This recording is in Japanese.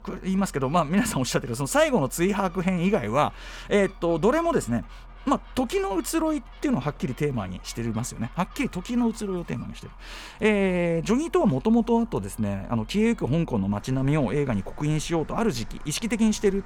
は言いますけど、まあ、皆さんおっしゃってるその最後の追白編以外は、えー、っと、どれもですね、まあ、時の移ろいっていうのをは,はっきりテーマにしていますよね。はっきり時の移ろいをテーマにしている。えー、ジョニーとはもともとあとですね、あの、消えゆく香港の街並みを映画に刻印しようとある時期、意識的にしている